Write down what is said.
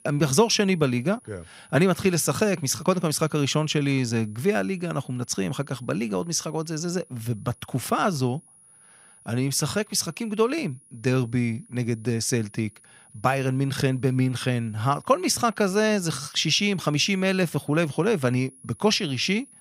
ביירן מינכן במינכן, כל משחק כזה זה 60, 50 אלף וכולי וכולי, ואני בקושי אישי